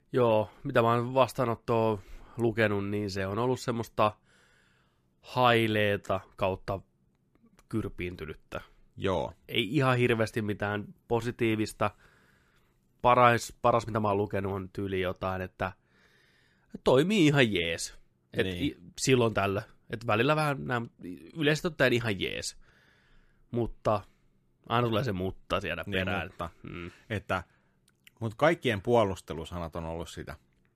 Joo, mitä mä oon vastaanotto lukenut, niin se on ollut semmoista haileeta kautta kyrpiintynyttä. Joo. Ei ihan hirveästi mitään positiivista. Paras, paras mitä mä oon lukenut on tyyli jotain, että toimii ihan jees niin. Et, silloin tällä. Et välillä vähän nämä yleisesti ottaen ihan jees mutta aina tulee se mutta siellä perään, ne, mutta, mm. että mutta kaikkien puolustelusanat on ollut sitä,